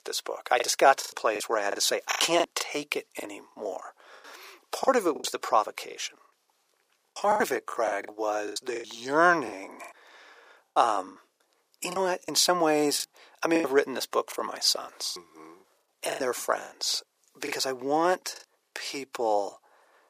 this book. i just got to the place where i had to say, i can't take it anymore. part of it was the provocation. part of it, craig, was the yearning. Um, you know what? in some ways, i may have written this book for my sons. Mm-hmm. And their friends, because I want people,